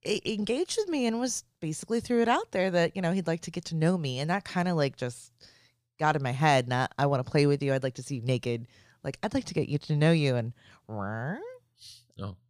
he engaged with me and was basically threw it out there that, you know, he'd like to get to know me. And that kind of like just. Got in my head, not I, I want to play with you. I'd like to see you naked. Like, I'd like to get you to know you. And rah, oh,